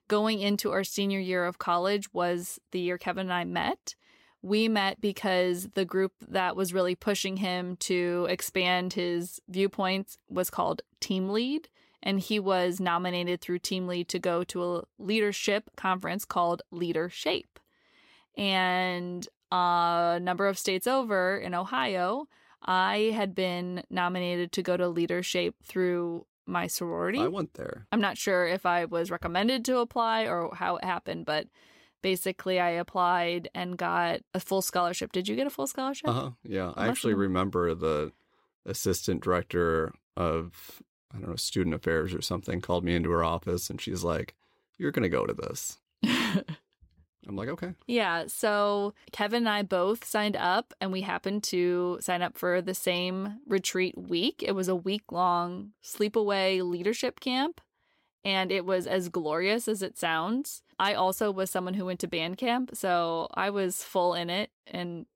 going into our senior year of college was the year Kevin and I met we met because the group that was really pushing him to expand his viewpoints was called team lead and he was nominated through team lead to go to a leadership conference called leader shape and a number of states over in ohio i had been nominated to go to leader shape through my sorority i went there i'm not sure if i was recommended to apply or how it happened but Basically, I applied and got a full scholarship. Did you get a full scholarship? Uh-huh, yeah, I actually sure. remember the assistant director of I don't know student affairs or something called me into her office, and she's like, "You're going to go to this." I'm like, "Okay." Yeah, so Kevin and I both signed up, and we happened to sign up for the same retreat week. It was a week long sleepaway leadership camp, and it was as glorious as it sounds. I also was someone who went to band camp. So I was full in it and